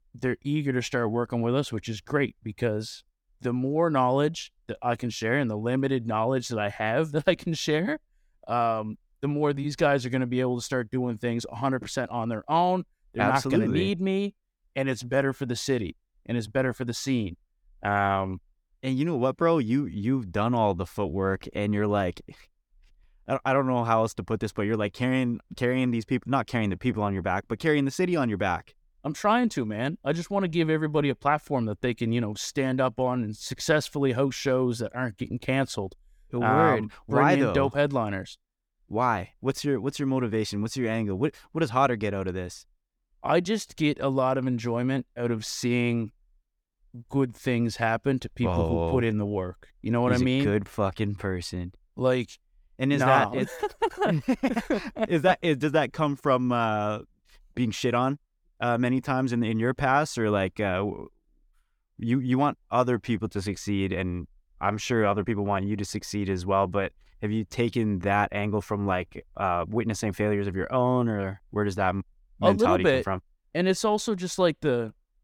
they're eager to start working with us, which is great because the more knowledge that I can share and the limited knowledge that I have that I can share, um, the more these guys are going to be able to start doing things 100% on their own. They're Absolutely. not going to need me and it's better for the city and it's better for the scene. Um, and you know what, bro? you You've done all the footwork and you're like, I don't know how else to put this, but you're like carrying carrying these people, not carrying the people on your back, but carrying the city on your back. I'm trying to, man. I just want to give everybody a platform that they can, you know, stand up on and successfully host shows that aren't getting canceled. Who are the dope headliners? Why? What's your What's your motivation? What's your angle? What, what does Hotter get out of this? I just get a lot of enjoyment out of seeing good things happen to people Whoa. who put in the work. You know what He's I mean? A good fucking person. Like, and is, no. that, is that is that does that come from uh, being shit on uh, many times in the, in your past or like uh, you you want other people to succeed and I'm sure other people want you to succeed as well but have you taken that angle from like uh, witnessing failures of your own or where does that A mentality bit. come from and it's also just like the